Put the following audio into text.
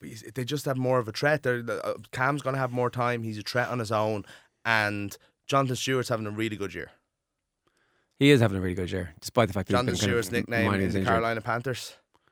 they just have more of a threat. Uh, Cam's going to have more time. He's a threat on his own. And Jonathan Stewart's having a really good year. He is having a really good year, despite the fact that Jonathan he's been Stewart's kind of nickname is in the injured. Carolina Panthers,